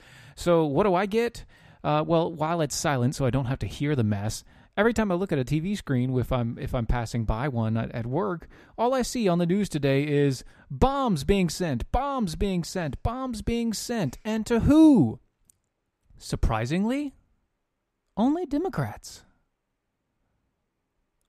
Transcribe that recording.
So what do I get? Uh well, while it's silent so I don't have to hear the mess. Every time I look at a TV screen if I'm if I'm passing by one at work, all I see on the news today is bombs being sent, bombs being sent, bombs being sent, and to who? Surprisingly, only Democrats.